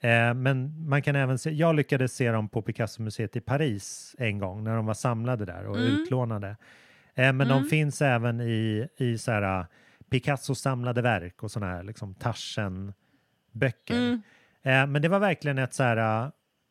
Eh, men man kan även se, Jag lyckades se dem på Picasso-museet i Paris en gång när de var samlade där och mm. utlånade. Eh, men mm. de finns även i, i så här, Picasso-samlade verk och såna här liksom, taschen böcker mm. eh, Men det var verkligen ett, så här,